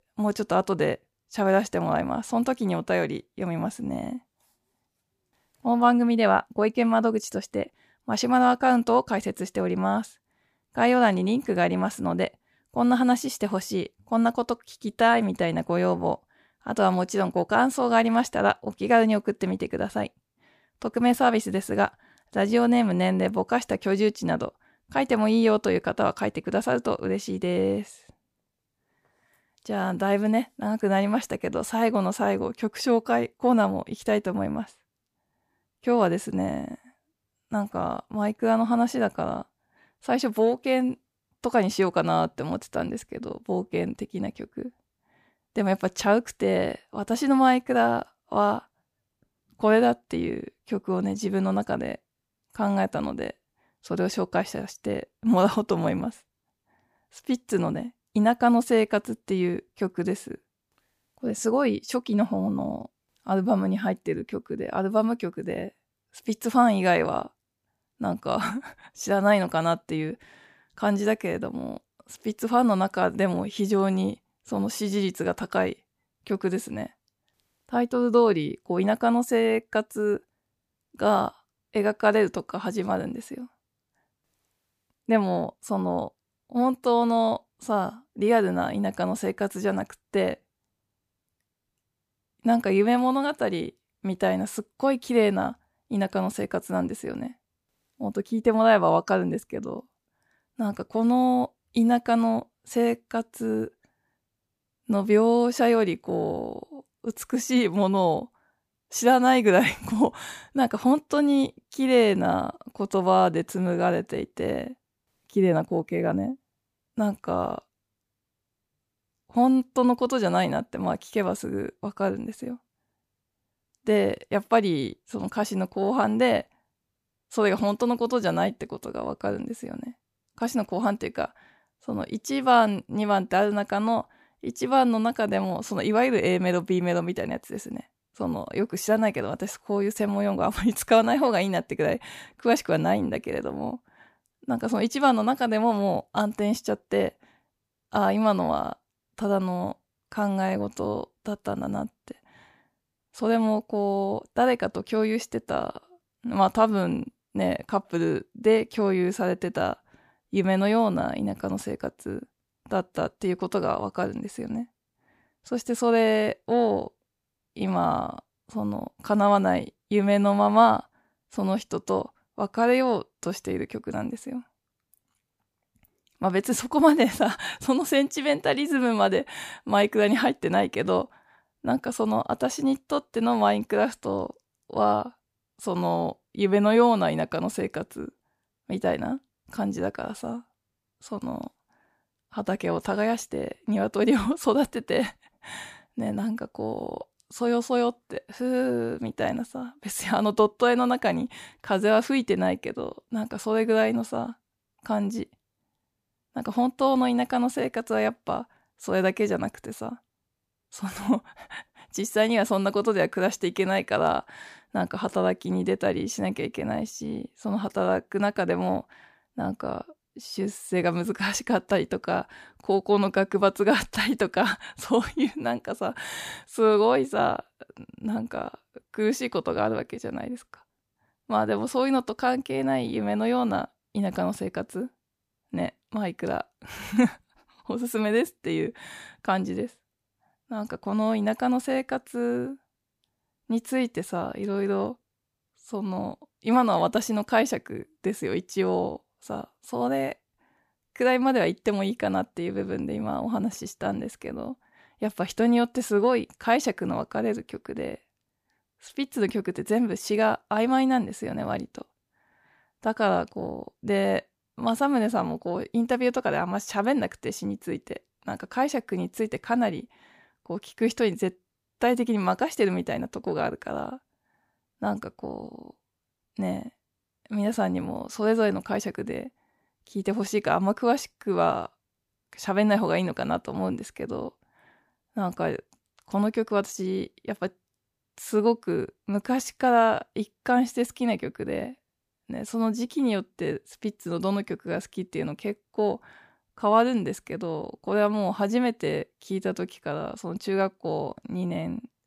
もうちょっと後で喋らせてもらいますその時にお便り読みますね本番組ではご意見窓口としてマシュマロアカウントを開設しております概要欄にリンクがありますのでこんな話してほしいこんなこと聞きたいみたいなご要望あとはもちろんご感想がありましたらお気軽に送ってみてください匿名サービスですがラジオネーム年齢ぼかした居住地など書いてもいいよという方は書いてくださると嬉しいです。じゃあだいぶね長くなりましたけど最後の最後曲紹介コーナーも行きたいと思います。今日はですねなんかマイクラの話だから最初冒険とかにしようかなって思ってたんですけど冒険的な曲。でもやっぱちゃうくて私のマイクラはこれだっていう曲をね自分の中で考えたのでそれを紹介してもらおうと思いますスピッツのね田舎の生活っていう曲ですこれすごい初期の方のアルバムに入ってる曲でアルバム曲でスピッツファン以外はなんか 知らないのかなっていう感じだけれどもスピッツファンの中でも非常にその支持率が高い曲ですねタイトル通りこう田舎の生活が描かれるるとか始まるんですよでもその本当のさリアルな田舎の生活じゃなくてなんか夢物語みたいなすっごい綺麗な田舎の生活なんですよね。本当と聞いてもらえばわかるんですけどなんかこの田舎の生活の描写よりこう美しいものを知らないぐらい、こう、なんか本当に綺麗な言葉で紡がれていて、綺麗な光景がね。なんか、本当のことじゃないなって、まあ聞けばすぐわかるんですよ。で、やっぱりその歌詞の後半で、それが本当のことじゃないってことがわかるんですよね。歌詞の後半っていうか、その1番、2番ってある中の、1番の中でも、そのいわゆる A メロ、B メロみたいなやつですね。そのよく知らないけど私こういう専門用語あんまり使わない方がいいなってくらい詳しくはないんだけれどもなんかその一番の中でももう暗転しちゃってああ今のはただの考え事だったんだなってそれもこう誰かと共有してたまあ多分ねカップルで共有されてた夢のような田舎の生活だったっていうことがわかるんですよね。そそしてそれを今その叶わない夢のままその人と別れよようとしている曲なんですよ、まあ、別にそこまでさそのセンチメンタリズムまでマイクラに入ってないけどなんかその私にとってのマインクラフトはその夢のような田舎の生活みたいな感じだからさその畑を耕して鶏を育てて ねなんかこう。そよそよって、ふーみたいなさ、別にあのドット絵の中に 風は吹いてないけど、なんかそれぐらいのさ、感じ。なんか本当の田舎の生活はやっぱそれだけじゃなくてさ、その、実際にはそんなことでは暮らしていけないから、なんか働きに出たりしなきゃいけないし、その働く中でも、なんか、出世が難しかったりとか、高校の学抜があったりとか、そういうなんかさ、すごいさ、なんか苦しいことがあるわけじゃないですか。まあでもそういうのと関係ない夢のような田舎の生活、ね、まあいくら、おすすめですっていう感じです。なんかこの田舎の生活についてさ、いろいろ、その、今のは私の解釈ですよ、一応。さそれくらいまでは言ってもいいかなっていう部分で今お話ししたんですけどやっぱ人によってすごい解釈の分かれる曲でスピッツの曲って全部詩が曖昧なんですよね割とだからこうで正宗さんもこうインタビューとかであんまり喋んなくて詩についてなんか解釈についてかなりこう聞く人に絶対的に任してるみたいなとこがあるからなんかこうねえ皆さんにもそれぞれの解釈で聴いてほしいからあんま詳しくは喋んない方がいいのかなと思うんですけどなんかこの曲私やっぱすごく昔から一貫して好きな曲で、ね、その時期によってスピッツのどの曲が好きっていうの結構変わるんですけどこれはもう初めて聴いた時からその中学校2年